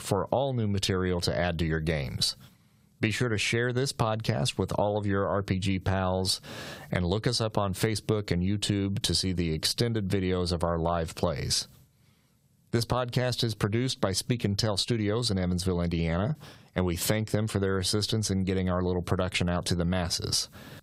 for all new material to add to your games. Be sure to share this podcast with all of your RPG pals. And look us up on Facebook and YouTube to see the extended videos of our live plays. This podcast is produced by Speak and Tell Studios in Evansville, Indiana, and we thank them for their assistance in getting our little production out to the masses.